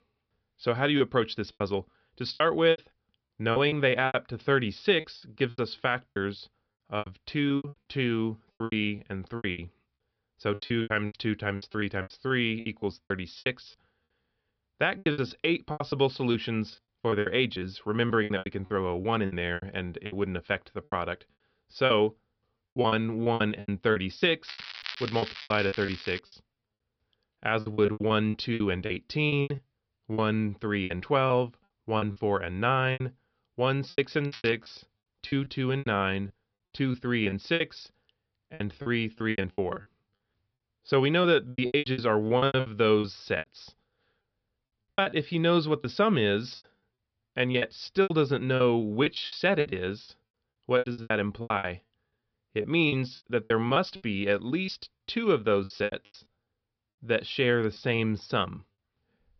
So, how do you approach this puzzle? To start with, knowing they add up to 36 gives us factors of 2, 2, 3, and 3. So, 2 times 2 times 3 times 3 equals 36. That gives us eight possible solutions for their ages, remembering that we can throw a 1 in there and it wouldn't affect the product. So, 1, 1, and 36 would multiply to 36, as would 1, 2, and 18, 1, 3, and 12, 1, 4, and 9, 1, 6, and 6, 2, 2, and 9, 2, 3, and 6, and 3, 3, and 4. So we know that the ages are one of those sets. But if he knows what the sum is, and yet still doesn't know which set it is, what does that imply? It means that there must be at least two of those sets that share the same sum.